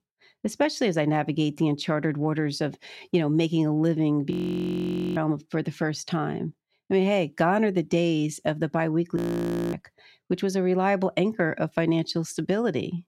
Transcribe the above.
especially as i navigate the uncharted waters of you know making a living beyond realm of, for the first time i mean hey gone are the days of the biweekly paycheck which was a reliable anchor of financial stability